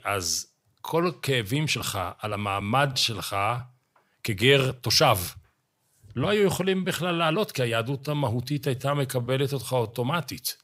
אז כל הכאבים שלך על המעמד שלך כגר תושב לא היו יכולים בכלל לעלות כי היהדות המהותית הייתה מקבלת אותך אוטומטית